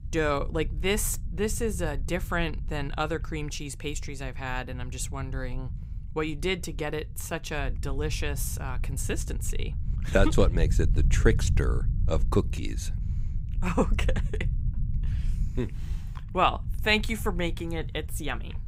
Dough. like this. This is a different than other cream cheese pastries I've had, and I'm just wondering what you did to get it such a delicious uh, consistency. That's what makes it the trickster of cookies. Okay. Hmm. Well, thank you for making it. It's yummy.